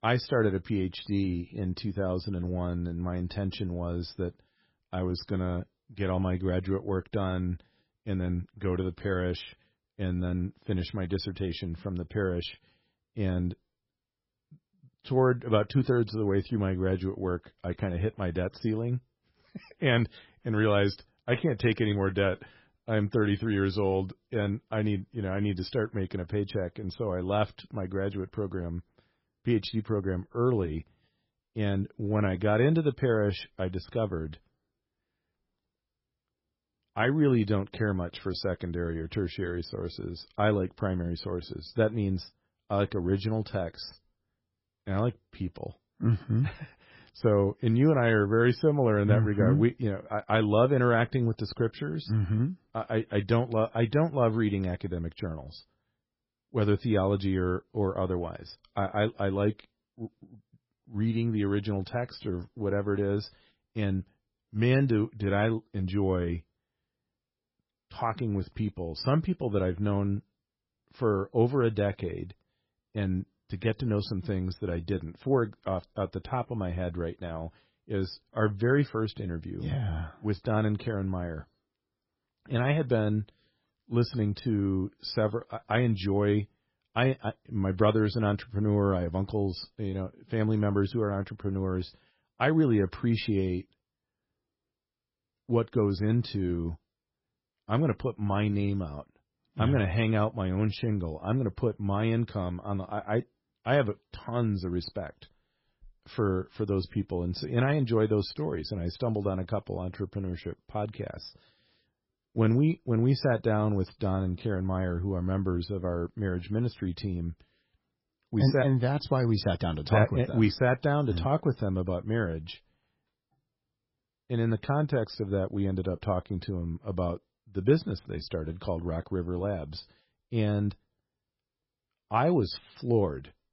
I started a PhD in two thousand and one, and my intention was that I was going to get all my graduate work done and then go to the parish. And then finish my dissertation from the parish, and toward about two thirds of the way through my graduate work, I kind of hit my debt ceiling, and and realized I can't take any more debt. I'm 33 years old, and I need you know I need to start making a paycheck. And so I left my graduate program, PhD program early, and when I got into the parish, I discovered. I really don't care much for secondary or tertiary sources. I like primary sources. that means I like original texts and I like people mm-hmm. so and you and I are very similar in that mm-hmm. regard we you know I, I love interacting with the scriptures mm-hmm. I, I don't love I don't love reading academic journals, whether theology or, or otherwise i I, I like w- reading the original text or whatever it is and man do did I enjoy Talking with people, some people that I've known for over a decade, and to get to know some things that I didn't. For off, at the top of my head right now is our very first interview yeah. with Don and Karen Meyer, and I had been listening to several. I, I enjoy. I, I my brother is an entrepreneur. I have uncles, you know, family members who are entrepreneurs. I really appreciate what goes into. I'm going to put my name out. I'm yeah. going to hang out my own shingle. I'm going to put my income on the. I I, I have a tons of respect for for those people and so and I enjoy those stories. And I stumbled on a couple entrepreneurship podcasts. When we when we sat down with Don and Karen Meyer, who are members of our marriage ministry team, we said, and that's why we sat down to talk that, with. Them. We sat down to mm-hmm. talk with them about marriage, and in the context of that, we ended up talking to them about the business they started called rock river labs and i was floored